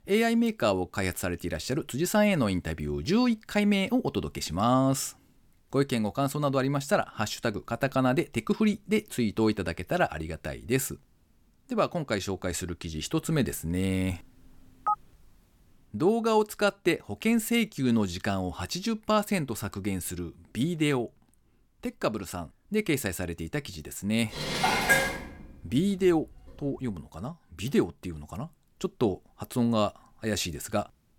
AI メーカーを開発されていらっしゃる辻さんへのインタビュー11回目をお届けします。ご意見ご感想などありましたら、ハッシュタグ、カタカナでテクフリでツイートをいただけたらありがたいです。では、今回紹介する記事、一つ目ですね。動画を使って保険請求の時間を80%削減するビデオ。テッカブルさんで掲載されていた記事ですね。ビデオと読むのかなビデオっていうのかなちょっと発音が怪しいですが